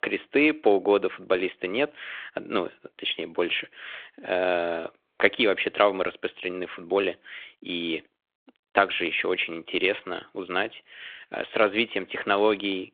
кресты, полгода футболиста нет, ну, точнее, больше. Какие вообще травмы распространены в футболе? И также еще очень интересно узнать с развитием технологий,